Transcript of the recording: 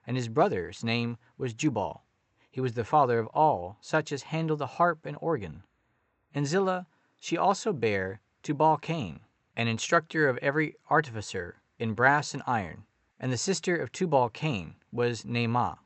And his brother's name was Jubal. He was the father of all such as handle the harp and organ. And Zillah she also bare Tubal Cain, an instructor of every artificer in brass and iron, and the sister of Tubal Cain was Neymah.